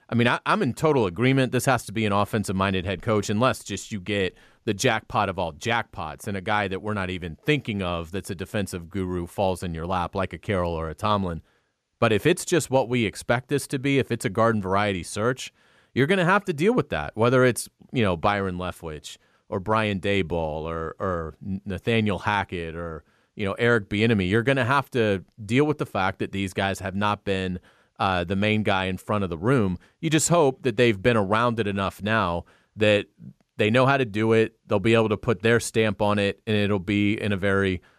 I mean, I, I'm in total agreement. This has to be an offensive minded head coach, unless just you get the jackpot of all jackpots and a guy that we're not even thinking of that's a defensive guru falls in your lap, like a Carroll or a Tomlin. But if it's just what we expect this to be, if it's a garden variety search, you're going to have to deal with that, whether it's, you know, Byron Lefwich. Or Brian Dayball, or, or Nathaniel Hackett, or you know Eric Bieniemy. You are going to have to deal with the fact that these guys have not been uh, the main guy in front of the room. You just hope that they've been around it enough now that they know how to do it. They'll be able to put their stamp on it, and it'll be in a very